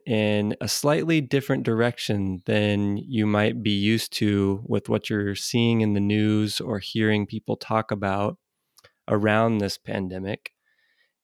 in a slightly different direction than you might be used to with what you're seeing in the news or hearing people talk about around this pandemic.